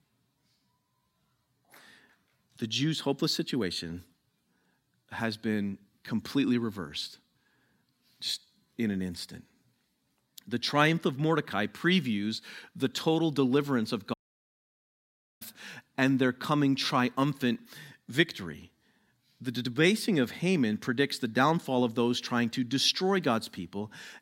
The Jews' hopeless situation has been completely reversed just in an instant. The triumph of Mordecai previews the total deliverance of God's death and their coming triumphant victory. The debasing of Haman predicts the downfall of those trying to destroy God's people